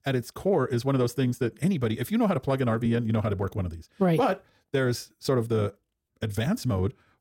At its core is one of those things that anybody, if you know how to plug an RV in, you know how to work one of these. Right. But there's sort of the advanced mode,